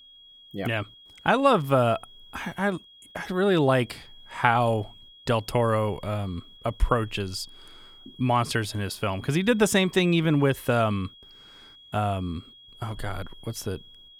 yeah yeah i love uh I, I i really like how del toro um approaches monsters in his film cuz he did the same thing even with um um oh god what's the